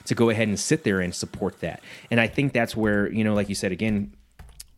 to go ahead and sit there and support that. And I think that's where you know like you said again